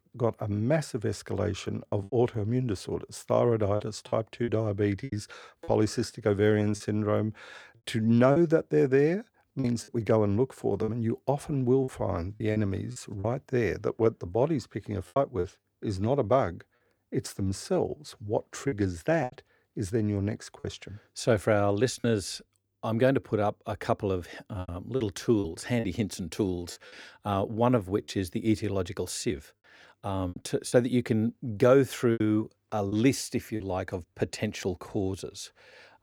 got a massive escalation of autoimmune disorders, thyroiditis, type 2 diabetes, polycystic ovarian syndrome, to know that they're there means that we go and look for them, and you often will find the enemies right there that what the body's picking a fight with is not a bug. It's themselves. What triggers that is then your next question. So for our listeners, I'm going to put up a couple of uh, little tools, handy hints and tools, uh, one of which is the etiological sieve, um, to, so that you can go through a list, if you like, of potential causes.